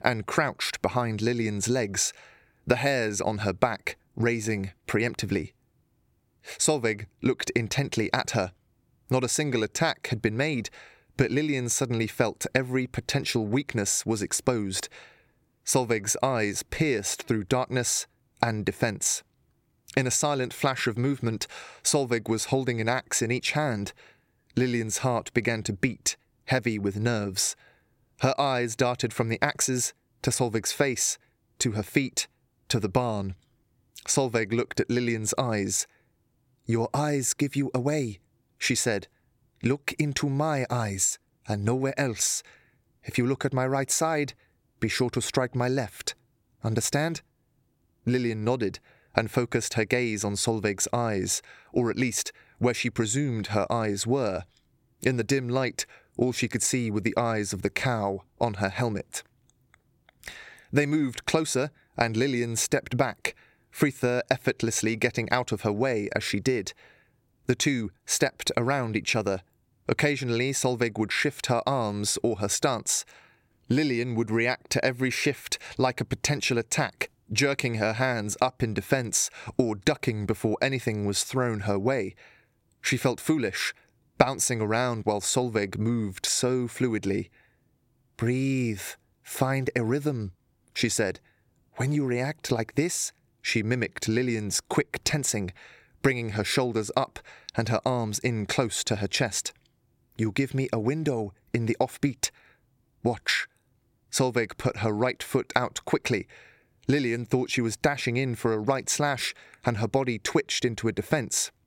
And crouched behind Lillian's legs, the hairs on her back raising preemptively. Solveig looked intently at her. Not a single attack had been made, but Lillian suddenly felt every potential weakness was exposed. Solveig's eyes pierced through darkness and defence. In a silent flash of movement, Solveig was holding an axe in each hand. Lillian's heart began to beat, heavy with nerves. Her eyes darted from the axes, to Solveig's face, to her feet, to the barn. Solveig looked at Lillian's eyes. Your eyes give you away, she said. Look into my eyes, and nowhere else. If you look at my right side, be sure to strike my left. Understand? Lillian nodded and focused her gaze on Solveig's eyes, or at least where she presumed her eyes were. In the dim light, all she could see were the eyes of the cow on her helmet. They moved closer and Lillian stepped back, Fritha effortlessly getting out of her way as she did. The two stepped around each other. Occasionally Solveig would shift her arms or her stance. Lillian would react to every shift like a potential attack, jerking her hands up in defence or ducking before anything was thrown her way. She felt foolish. Bouncing around while Solveig moved so fluidly. Breathe. Find a rhythm, she said. When you react like this, she mimicked Lillian's quick tensing, bringing her shoulders up and her arms in close to her chest. You give me a window in the offbeat. Watch. Solveig put her right foot out quickly. Lillian thought she was dashing in for a right slash, and her body twitched into a defense.